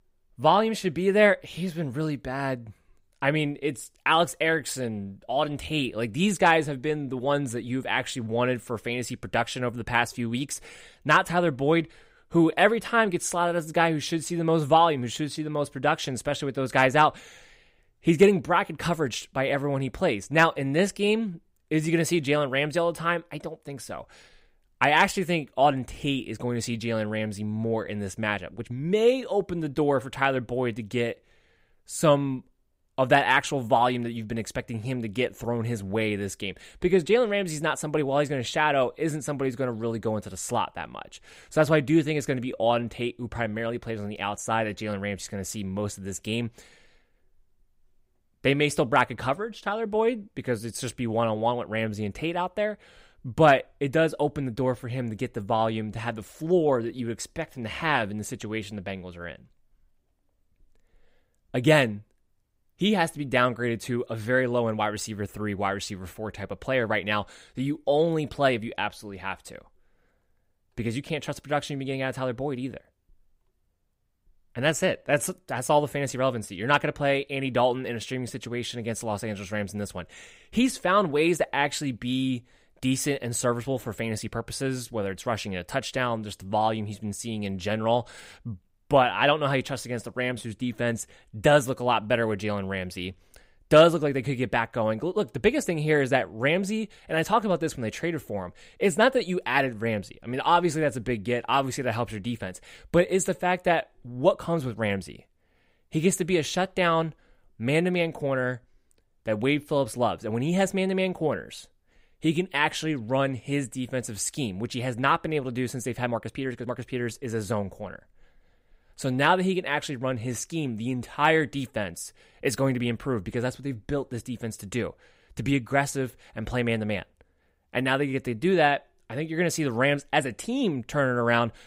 volume should be there. He's been really bad. I mean, it's Alex Erickson, Auden Tate. Like these guys have been the ones that you've actually wanted for fantasy production over the past few weeks, not Tyler Boyd. Who every time gets slotted as the guy who should see the most volume, who should see the most production, especially with those guys out, he's getting bracket coverage by everyone he plays. Now, in this game, is he going to see Jalen Ramsey all the time? I don't think so. I actually think Auden Tate is going to see Jalen Ramsey more in this matchup, which may open the door for Tyler Boyd to get some. Of that actual volume that you've been expecting him to get thrown his way this game. Because Jalen Ramsey's not somebody, while well, he's going to shadow, isn't somebody who's going to really go into the slot that much. So that's why I do think it's going to be Auden Tate, who primarily plays on the outside, that Jalen Ramsey's going to see most of this game. They may still bracket coverage, Tyler Boyd, because it's just be one on one with Ramsey and Tate out there. But it does open the door for him to get the volume, to have the floor that you would expect him to have in the situation the Bengals are in. Again, he has to be downgraded to a very low-end wide receiver 3, wide receiver 4 type of player right now that you only play if you absolutely have to. Because you can't trust the production you're getting out of Tyler Boyd either. And that's it. That's that's all the fantasy relevancy. You. You're not going to play Andy Dalton in a streaming situation against the Los Angeles Rams in this one. He's found ways to actually be decent and serviceable for fantasy purposes, whether it's rushing in a touchdown, just the volume he's been seeing in general, but... But I don't know how you trust against the Rams, whose defense does look a lot better with Jalen Ramsey. Does look like they could get back going. Look, the biggest thing here is that Ramsey, and I talked about this when they traded for him, it's not that you added Ramsey. I mean, obviously, that's a big get. Obviously, that helps your defense. But it's the fact that what comes with Ramsey? He gets to be a shutdown, man to man corner that Wade Phillips loves. And when he has man to man corners, he can actually run his defensive scheme, which he has not been able to do since they've had Marcus Peters, because Marcus Peters is a zone corner. So, now that he can actually run his scheme, the entire defense is going to be improved because that's what they've built this defense to do to be aggressive and play man to man. And now that you get to do that, I think you're going to see the Rams as a team turn it around